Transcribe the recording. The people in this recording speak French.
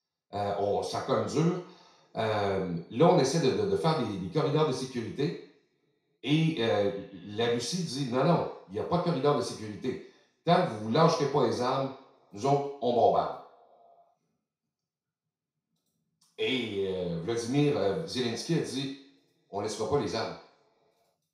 on, ça cogne dur. Euh, là, on essaie de, de, de faire des, des corridors de sécurité, et euh, la Russie dit, non, non, il n'y a pas de corridor de sécurité. Tant que vous ne lâcherez pas les armes, nous autres, on bombarde. Et euh, Vladimir euh, Zelensky a dit, on ne laissera pas les armes.